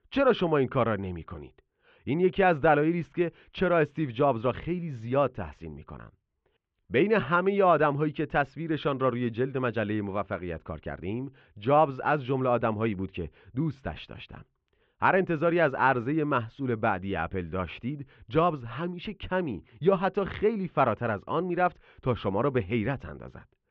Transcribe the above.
چرا شما این کار را نمی کنید؟ این یکی از دلایلی است که چرا استیو جابز را خیلی زیاد تحسین می کنم. بین همه آدم هایی که تصویرشان را روی جلد مجله موفقیت کار کردیم، جابز از جمله آدم هایی بود که دوستش داشتم. هر انتظاری از عرضه محصول بعدی اپل داشتید، جابز همیشه کمی یا حتی خیلی فراتر از آن می رفت تا شما را به حیرت اندازد.